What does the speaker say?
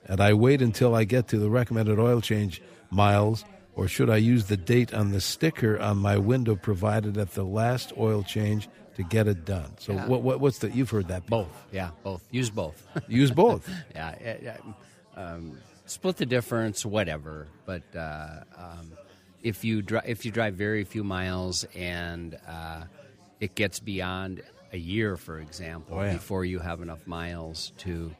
and I wait until I get to the recommended oil change miles, or should I use the date on the sticker on my window provided at the last oil change to get it done? So, yeah. what what what's the You've heard that before. both, yeah, both use both, use both, yeah, um, split the difference, whatever. But uh, um, if you drive if you drive very few miles and uh, it gets beyond a year for example oh, yeah. before you have enough miles to